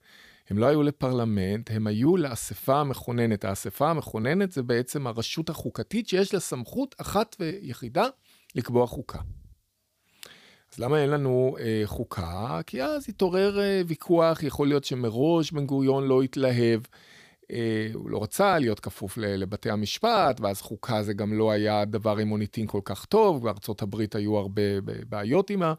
הם לא היו לפרלמנט, הם היו לאספה המכוננת, האספה המכוננת זה בעצם הרשות החוקתית שיש לה סמכות אחת ויחידה לקבוע חוקה. אז למה אין לנו חוקה? כי אז התעורר ויכוח, יכול להיות שמראש בן גוריון לא התלהב. הוא לא רצה להיות כפוף לבתי המשפט, ואז חוקה זה גם לא היה דבר עם מוניטין כל כך טוב, בארצות הברית היו הרבה בעיות עם